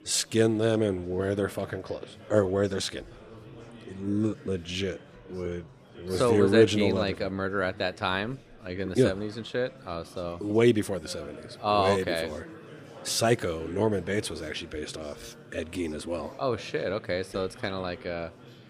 skin them, and wear their fucking clothes or wear their skin. He l- legit would. It was so the was that Gein like a murderer at that time, like in the yeah. '70s and shit? Oh, so way before the '70s. Oh, way okay. before. Psycho Norman Bates was actually based off Ed Gein as well. Oh shit! Okay, so yeah. it's kind of like a,